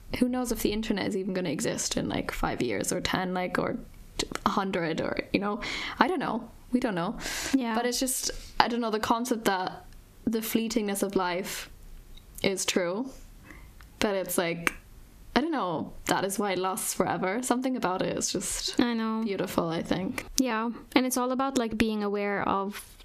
who knows if the internet is even going to exist in like 5 years or 10 like or 100 or you know i don't know we don't know yeah but it's just i don't know the concept that the fleetingness of life is true but it's like i don't know that is why it lasts forever. Something about it is just I know beautiful. I think yeah, and it's all about like being aware of